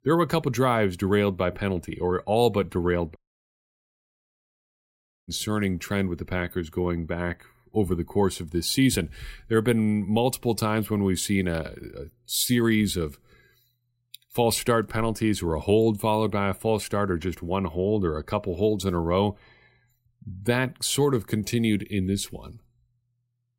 There were a couple drives derailed by penalty or all but derailed by concerning trend with the Packers going back over the course of this season, there have been multiple times when we've seen a, a series of false start penalties or a hold followed by a false start or just one hold or a couple holds in a row. That sort of continued in this one,